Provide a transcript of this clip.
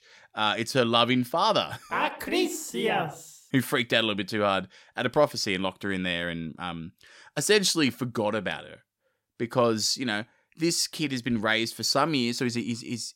it's her loving father, Acrisius, who freaked out a little bit too hard at a prophecy and locked her in there and, um, essentially forgot about her because you know this kid has been raised for some years, so he's, he's, he's,